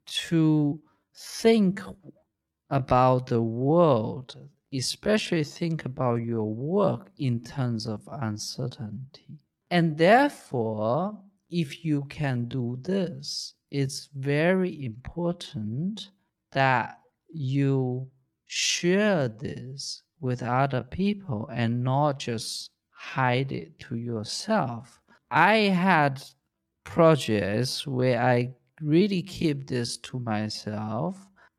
to think about the world especially think about your work in terms of uncertainty and therefore if you can do this it's very important that you Share this with other people and not just hide it to yourself. I had projects where I really keep this to myself,